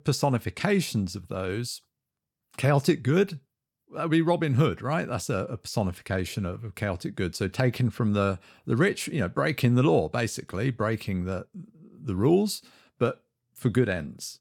personifications of those, chaotic good, that would be Robin Hood, right? That's a, a personification of, of chaotic good. So taken from the, the rich, you know, breaking the law, basically breaking the the rules, but for good ends.